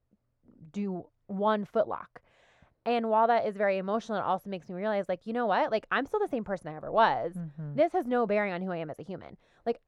do one foot lock and while that is very emotional, it also makes me realize, like, you know what? Like, I'm still the same person I ever was. Mm-hmm. This has no bearing on who I am as a human. Like,